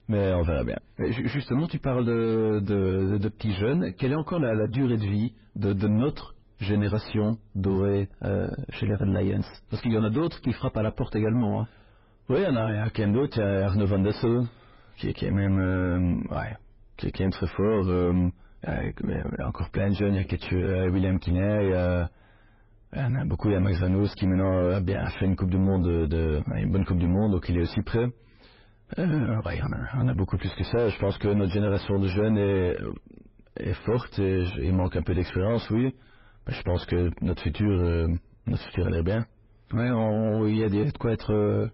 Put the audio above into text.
Mais on verra bien. Justement, tu parles de, de, de, de petits jeunes. Quelle est encore la, la durée de vie de, de notre génération dorée euh, chez les Red Lions Parce qu'il y en a d'autres qui frappent à la porte également. Hein. Oui, on a, il y en a quand même d'autres. Il y a Arnaud Van Dessel, qui, qui, est, même, euh, ouais, qui est quand même très fort. Il y, a, il y a encore plein de jeunes. Il y a Kitchu, William Kiné. Il y en a, a beaucoup. Il y a Max Vanos, qui maintenant a bien fait une, coupe du monde, de, de, une bonne Coupe du Monde, donc il est aussi prêt. Il y en a beaucoup plus que ça. Je pense que notre génération de jeunes est, est forte et je, il manque un peu d'expérience, oui. Je pense que notre futur, euh, notre futur a l'air bien. Oui, il y a de quoi être